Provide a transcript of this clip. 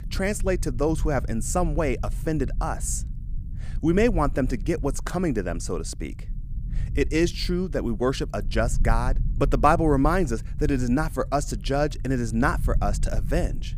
translate to those who have in some way offended us. We may want them to get what's coming to them, so to speak. It is true that we worship a just God, but the Bible reminds us that it is not for us to judge and it is not for us to avenge.